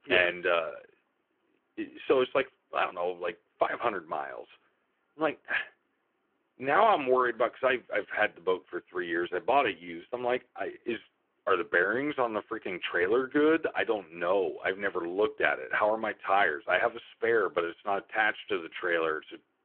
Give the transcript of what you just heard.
yeah. and uh, so it's like I don't know, like 500 miles. I'm like now I'm worried about cuz I've I've had the boat for 3 years. I bought it used. I'm like I, is are the bearings on the freaking trailer good? I don't know. I've never looked at it. How are my tires? I have a spare, but it's not attached to the trailer. So